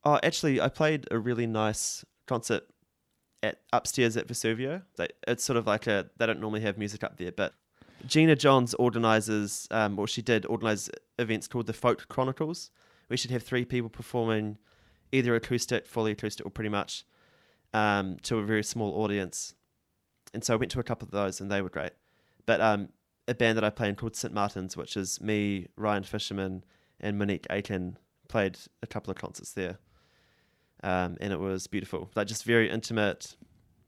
Oh, actually, I played a really nice concert at upstairs at Vesuvio. Like, it's sort of like a they don't normally have music up there, but Gina Johns organises, um, or she did organise events called the Folk Chronicles. We should have three people performing, either acoustic, fully acoustic, or pretty much um, to a very small audience. And so I went to a couple of those and they were great. But um, a band that I play in called St. Martin's, which is me, Ryan Fisherman, and Monique Aiken, played a couple of concerts there. Um, and it was beautiful. Like just very intimate,